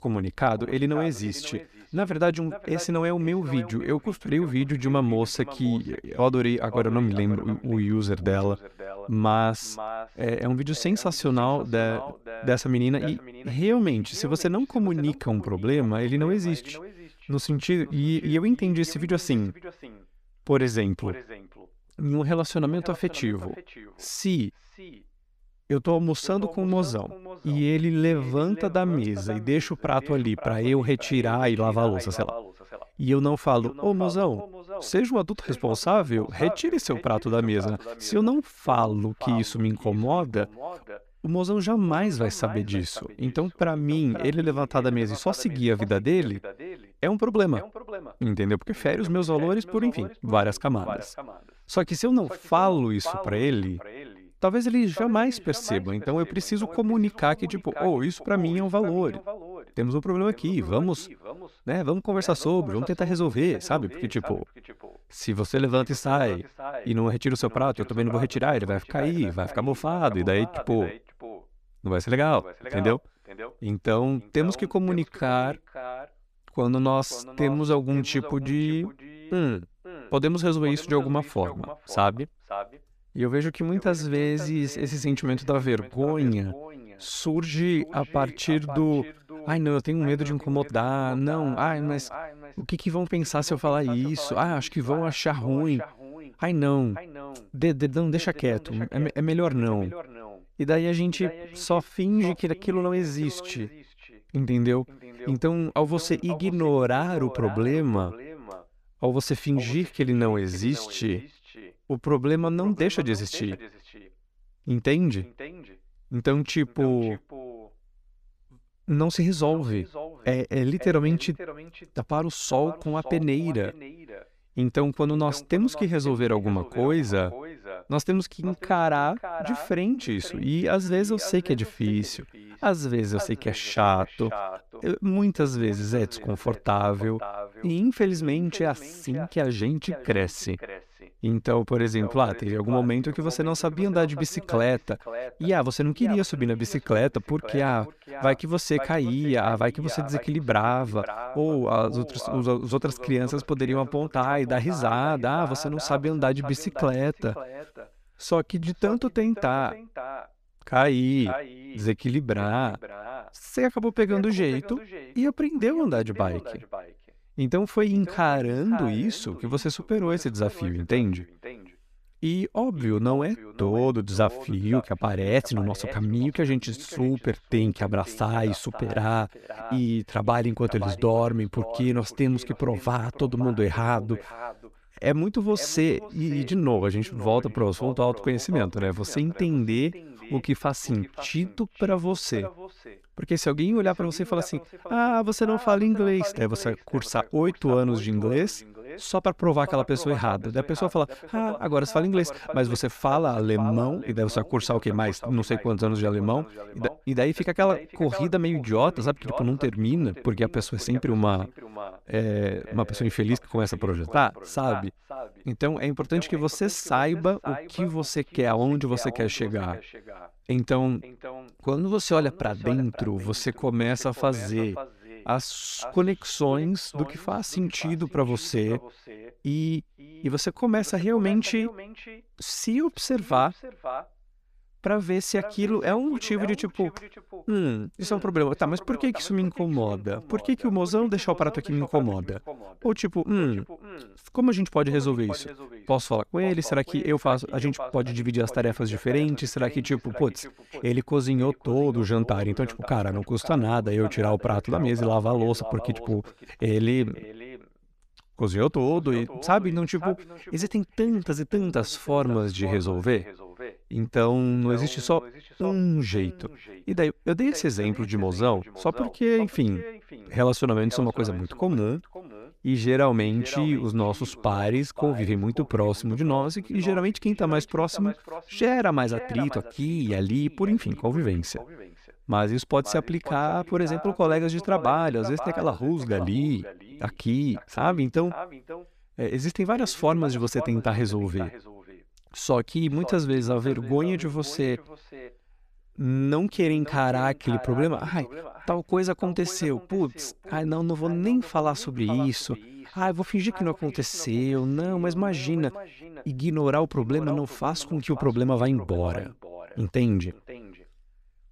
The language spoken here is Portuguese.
comunicado, ele não existe. Na verdade, um, esse não é o meu vídeo. Eu costurei o vídeo de uma moça que eu adorei. Agora eu não me lembro o user dela, mas é um vídeo sensacional de, dessa menina. E realmente, se você não comunica um problema, ele não existe. No sentido e, e eu entendi esse vídeo assim. Por exemplo, em um relacionamento afetivo, se eu estou almoçando com o mozão e ele levanta da mesa e deixa o prato ali para eu retirar e lavar a louça, sei lá, e eu não falo, ô mozão, seja um adulto responsável, retire seu prato da mesa. Se eu não falo que isso me incomoda, o mozão jamais vai saber disso. Então, para mim, ele levantar da mesa e só seguir a vida dele é um problema entendeu porque fere os meus valores por enfim várias camadas só que se eu não falo isso para ele talvez ele jamais perceba então eu preciso comunicar que tipo ou oh, isso para mim é um valor temos um problema aqui vamos né vamos conversar sobre vamos tentar resolver sabe porque tipo se você levanta e sai e não retira o seu prato eu também não vou retirar ele vai ficar aí vai ficar mofado e daí tipo não vai ser legal entendeu então temos que comunicar quando nós temos algum tipo de... Hum, podemos resolver isso de alguma forma, sabe? E eu vejo que muitas vezes esse sentimento da vergonha surge a partir do... Ai, não, eu tenho medo de incomodar. Não, ai, mas o que, que vão pensar se eu falar isso? Ah, acho que vão achar ruim. Ai, não, de, de, não deixa quieto. É, é melhor não. E daí a gente só finge que aquilo não existe. Entendeu? Então, ao você ignorar o problema, ao você fingir que ele não existe, o problema não deixa de existir. Entende? Então, tipo, não se resolve. É, é literalmente tapar o sol com a peneira. Então, quando nós temos que resolver alguma coisa, nós temos que encarar de frente isso. E às vezes eu sei que é difícil, às vezes eu sei que é chato. Muitas vezes é desconfortável e, infelizmente, é assim que a gente cresce. Então, por exemplo, ah, teve algum momento que você não sabia andar de bicicleta e ah, você não queria subir na bicicleta porque ah, vai que você caía, ah, vai que você desequilibrava. Ou as outras, os, as outras crianças poderiam apontar e dar risada: ah, você não sabia andar de bicicleta. Só que de tanto tentar cair, desequilibrar, você acabou pegando o jeito e aprendeu a andar de bike. Então foi encarando isso que você superou esse desafio, entende? E óbvio não é todo desafio que aparece no nosso caminho que a gente super tem que abraçar e superar e trabalha enquanto eles dormem, porque nós temos que provar todo mundo errado. é muito você e de novo, a gente volta para o assunto autoconhecimento, né? você entender o que faz sentido para você. Porque se alguém olhar para você e falar assim, ah, você não fala inglês. Daí você vai cursar oito anos de inglês só para provar aquela pessoa errada. Daí a pessoa fala, ah, agora você fala inglês, mas você fala alemão e deve você vai cursar o que mais? Não sei quantos anos de alemão. E daí fica aquela corrida meio idiota, sabe? Que tipo não termina, porque a pessoa é sempre uma, é, uma pessoa infeliz que começa a projetar, sabe? Então é importante que você saiba o que você quer, aonde você quer chegar. Então. Quando você olha para dentro, você começa a fazer as conexões do que faz sentido para você e, e você começa a realmente se observar para ver se aquilo é um motivo de tipo, hum, isso é um problema, tá, mas por que, que isso me incomoda? Por que que o mozão deixou o prato aqui me incomoda? Ou tipo, hum, como a gente pode resolver isso? Posso falar com ele? Será que eu faço? A gente pode dividir as tarefas diferentes? Será que, tipo, putz, ele cozinhou todo o jantar? Então, tipo, cara, não custa nada eu tirar o prato da mesa e lavar a louça porque, tipo, ele cozinhou todo e, sabe? Então, tipo, existem tantas e tantas formas de resolver. Então, não existe só um jeito. E daí, eu dei esse exemplo de mozão só porque, enfim, relacionamentos são é uma coisa muito comum. E, geralmente, os nossos pares convivem muito próximo de nós e, geralmente, quem está mais próximo gera mais atrito aqui e ali, por, enfim, convivência. Mas isso pode se aplicar, por exemplo, colegas de trabalho. Às vezes tem aquela rusga ali, aqui, sabe? Então, é, existem várias formas de você tentar resolver. Só que, muitas vezes, a vergonha de você não querer encarar aquele problema... Ai, Tal coisa aconteceu, putz, Ai não, não, vou nem falar sobre isso. Ai, vou fingir que não aconteceu. Não, mas imagina, ignorar o problema não faz com que o problema vá embora, entende?